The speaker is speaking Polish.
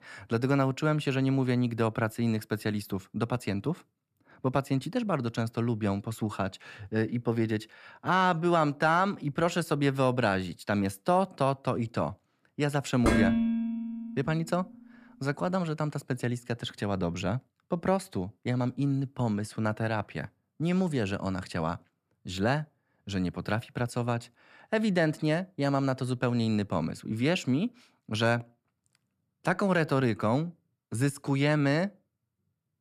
Dlatego nauczyłem się, że nie mówię nigdy o pracy innych specjalistów, do pacjentów, bo pacjenci też bardzo często lubią posłuchać i powiedzieć: A, byłam tam i proszę sobie wyobrazić, tam jest to, to, to i to. Ja zawsze mówię: Wie Pani co? Zakładam, że tamta specjalistka też chciała dobrze. Po prostu ja mam inny pomysł na terapię. Nie mówię, że ona chciała źle, że nie potrafi pracować. Ewidentnie ja mam na to zupełnie inny pomysł. I wierz mi, że taką retoryką zyskujemy